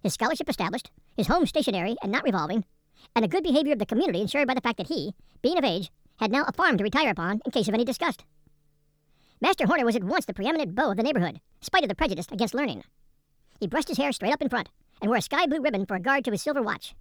his scholarship established, his home stationary and not revolving, and the good behavior of the community ensured by the fact that he, being of age, had now a farm to retire upon in case of any disgust. Master Horner was at once the preeminent beau of the neighborhood. "'spite of the prejudice against learning. "'He brushed his hair straight up in front "'and wore a sky-blue ribbon for a guard to his silver watch